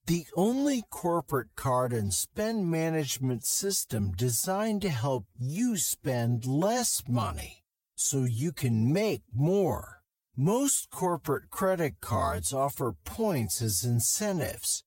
the only corporate card and spend management system designed to help you spend less money so you can make more. Most corporate credit cards offer points as incentives,